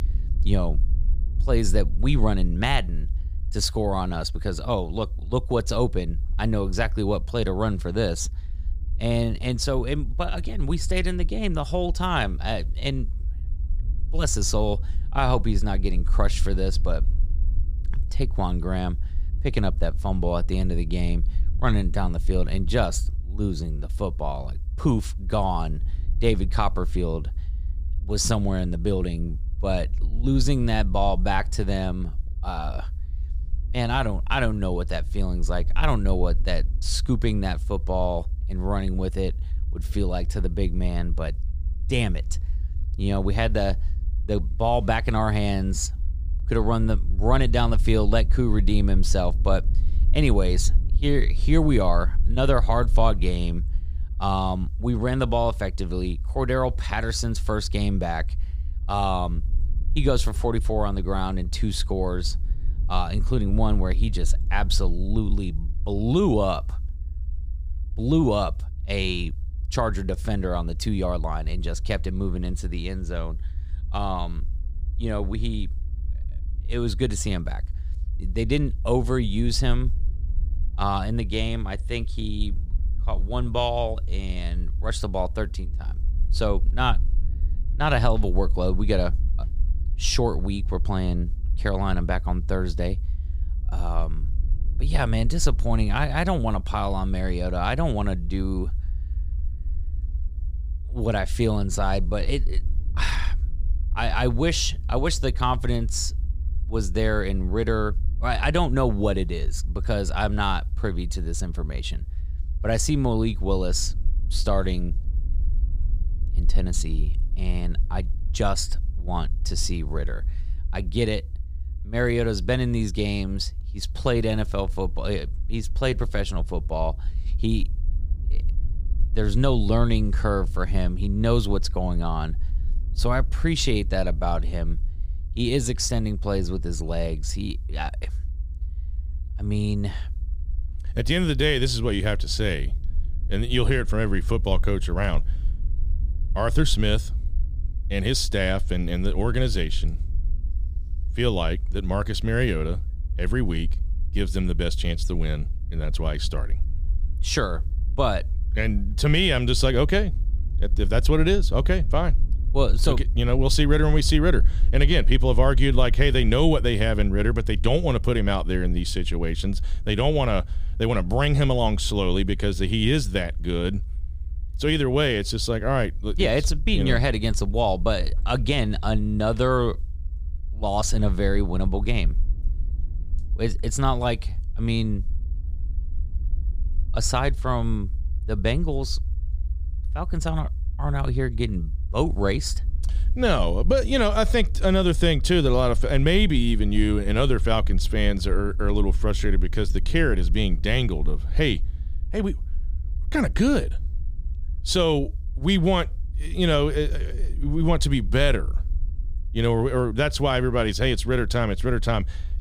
you know plays that we run in madden to score on us because oh look look what's open i know exactly what play to run for this and and so and but again we stayed in the game the whole time I, and bless his soul i hope he's not getting crushed for this but taquan Graham picking up that fumble at the end of the game, running it down the field and just losing the football, like poof, gone. David Copperfield was somewhere in the building, but losing that ball back to them. man, uh, I don't I don't know what that feeling's like. I don't know what that scooping that football and running with it would feel like to the big man, but damn it. You know, we had the the ball back in our hands. Could have run, the, run it down the field, let Koo redeem himself. But anyways, here, here we are. Another hard-fought game. Um, we ran the ball effectively. Cordero Patterson's first game back. Um, he goes for 44 on the ground and two scores, uh, including one where he just absolutely blew up, blew up a Charger defender on the two-yard line and just kept it moving into the end zone. Um, you know, we, he... It was good to see him back. They didn't overuse him uh, in the game. I think he caught one ball and rushed the ball thirteen times. So not not a hell of a workload. We got a, a short week. We're playing Carolina back on Thursday. Um, but yeah, man, disappointing. I, I don't want to pile on Mariota. I don't want to do what I feel inside. But it, it I I wish I wish the confidence was there in ritter i don't know what it is because i'm not privy to this information but i see malik willis starting in tennessee and i just want to see ritter i get it mariota has been in these games he's played nfl football he's played professional football he there's no learning curve for him he knows what's going on so i appreciate that about him he is extending plays with his legs. He, I, I mean, at the end of the day, this is what you have to say. And you'll hear it from every football coach around Arthur Smith and his staff and, and the organization feel like that Marcus Mariota every week gives them the best chance to win. And that's why he's starting. Sure. But, and to me, I'm just like, okay, if that's what it is, okay, fine well so, so you know we'll see ritter when we see ritter and again people have argued like hey they know what they have in ritter but they don't want to put him out there in these situations they don't want to they want to bring him along slowly because he is that good so either way it's just like all right yeah it's beating you know, your head against the wall but again another loss in a very winnable game it's not like i mean aside from the bengals falcons aren't out here getting Boat raced, no. But you know, I think another thing too that a lot of, and maybe even you and other Falcons fans are, are a little frustrated because the carrot is being dangled of, hey, hey, we, we're we kind of good, so we want, you know, we want to be better, you know, or, or that's why everybody's, hey, it's Ritter time, it's Ritter time,